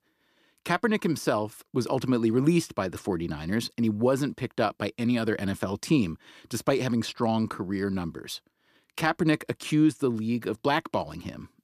Kaepernick himself was ultimately released by the 49ers, and he wasn't picked up by any other NFL team, despite having strong career numbers. Kaepernick accused the league of blackballing him